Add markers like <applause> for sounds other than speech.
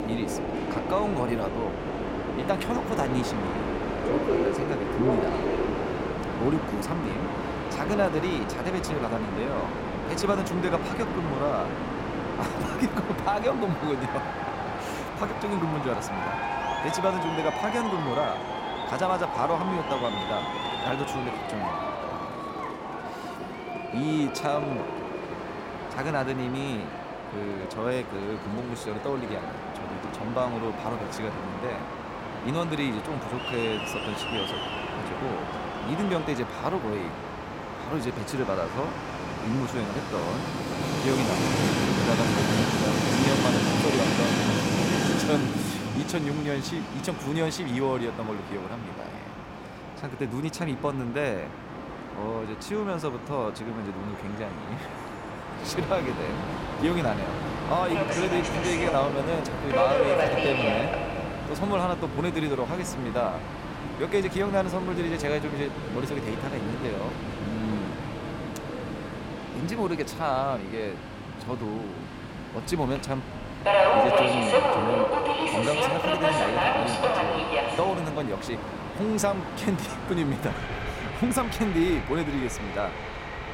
일이 있습니다. 가까운 거리라도 일단 켜놓고 다니심이 좋을 것 같다는 생각이 듭니다. 5693님, 작은 아들이 자대 배치를 받았는데요. 배치받은 중대가 파격 근무라, 아, 파격, 파격 근무군요. <laughs> 파격적인 근무인 줄 알았습니다. 배치받은 중대가 파견 근무라 가자마자 바로 합류했다고 합니다. 날도 추운데 걱정이네요 아하 이참 작은 아드님이 그 저의 그 군복무 시절을 떠올리게 하네요 저도 이제 전방으로 바로 배치가 됐는데 인원들이 이제 조금 부족했었던 시기여서 가지고 (2등병) 때 이제 바로 거의 바로 이제 배치를 받아서 그 임무 수행을 했던 기억이 납니다 그리고 게다가 저는 이제 한 (100년) 만에 폭설이 왔던 2000, (2006년 10, (2009년 12월이었던) 걸로 기억을 합니다 예. 참 그때 눈이 참 이뻤는데 어 이제 치우면서부터 지금은 이제 눈을 굉장히 <laughs> 싫어하게 된 기억이 나네요. 아이 그래도 이 군대 얘기가 나오면은 자꾸 이 마음이 가기 때문에 또 선물 하나 또 보내드리도록 하겠습니다. 몇개 이제 기억나는 선물들이 이제 제가 좀 이제 머릿속에 데이터가 있는데요. 음 왠지 모르게 참 이게 저도 어찌 보면 참 이제 좀 점점 건강을 생각하게 되는 나이가 돼 버린 건지 떠오르는 건 역시. 홍삼 캔디 뿐입니다. <laughs> 홍삼 캔디 보내드리겠습니다.